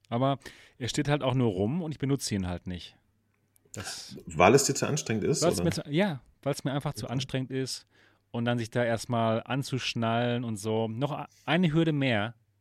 Aber er steht halt auch nur rum und ich benutze ihn halt nicht. Das, weil es dir zu anstrengend ist? Weil oder? Zu, ja, weil es mir einfach ja. zu anstrengend ist. Und dann sich da erstmal anzuschnallen und so. Noch eine Hürde mehr,